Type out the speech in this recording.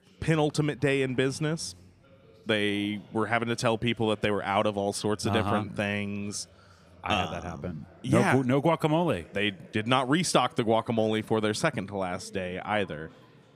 penultimate day in business. They were having to tell people that they were out of all sorts of uh-huh. different things. I um, had that happen. Um, yeah. no, no guacamole. They did not restock the guacamole for their second to last day either.